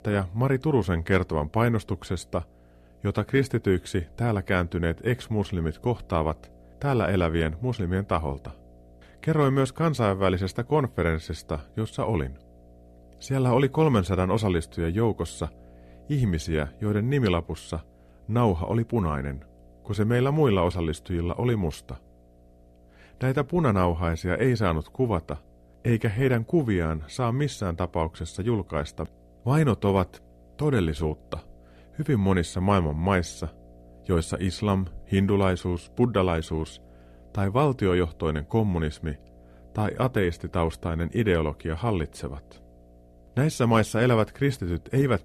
Mari Turusen kertovan painostuksesta, jota kristityiksi täällä kääntyneet ex-muslimit kohtaavat – Täällä elävien muslimien taholta. Kerroin myös kansainvälisestä konferenssista, jossa olin. Siellä oli 300 osallistuja joukossa ihmisiä, joiden nimilapussa nauha oli punainen, kun se meillä muilla osallistujilla oli musta. Näitä punanauhaisia ei saanut kuvata, eikä heidän kuviaan saa missään tapauksessa julkaista. Vainot ovat todellisuutta hyvin monissa maailman maissa joissa islam, hindulaisuus, buddalaisuus tai valtiojohtoinen kommunismi tai ateistitaustainen ideologia hallitsevat. Näissä maissa elävät kristityt eivät